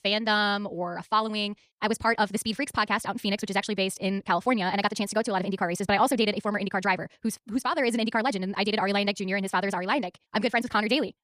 fandom or a following. I was part of the Speed Freaks podcast out in Phoenix, which is actually based in California, and I got the chance to go to a lot of IndyCar races. But I also dated a former IndyCar driver whose whose father is an IndyCar legend, and I dated Ari Leindek Jr. and his father is Ari Leindek. I'm good friends with Connor Daly.